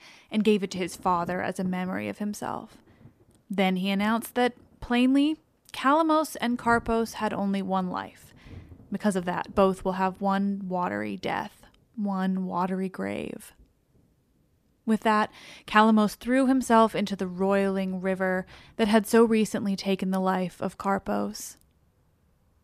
and gave it to his father as a memory of himself. then he announced that plainly calamos and karpos had only one life because of that both will have one watery death one watery grave. With that, Calamos threw himself into the roiling river that had so recently taken the life of Carpos.